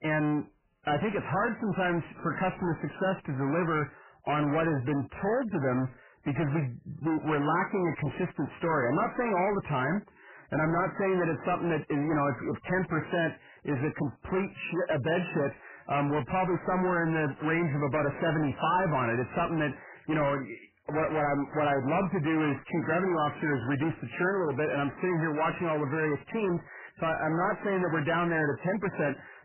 and I think it's hard sometimes for customer success to deliver on what has been told to them because we, we we're lacking a consistent story. I'm not saying all the time and i'm not saying that it's something that is you know if, if 10% is a complete sh- a bed shit um, we're probably somewhere in the range of about a 75 on it it's something that you know what what i'm what i would love to do is chief revenue officer is reduce the churn a little bit and i'm sitting here watching all the various teams so I, i'm not saying that we're down there at a 10%